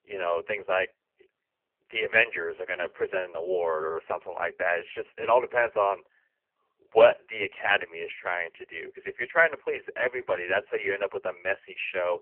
you know things like the avengers are going to present an award or something like that it's just it all depends on what the academy is trying to do because if you're trying to please everybody that's how you end up with a messy show